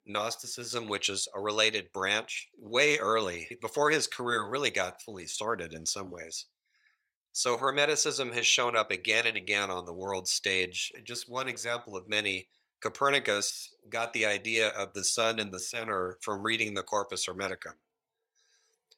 Gnosticism, which is a related branch, way early, before his career really got fully sorted in some ways. So hermeticism has shown up again and again on the world stage. Just one example of many Copernicus got the idea of the sun in the center from reading the Corpus Hermeticum.